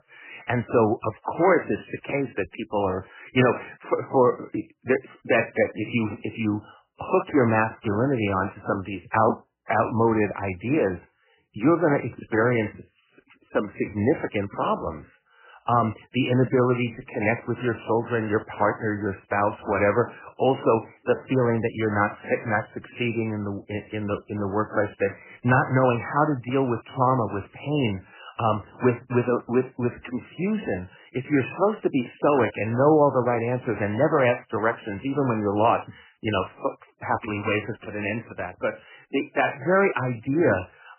and so, of course, it's the case that people are, you know, for, for that that if you if you hook your masculinity onto some of these out outmoded ideas, you're going to experience some significant problems. Um, the inability to connect with your children, your partner, your spouse, whatever. Also, the feeling that you're not fit, not succeeding in the in, in the in the workplace. The, not knowing how to deal with trauma, with pain, um, with with a, with with confusion. If you're supposed to be stoic and know all the right answers and never ask directions, even when you're lost. You know, f- happily, ways has put an end to that. But the, that very idea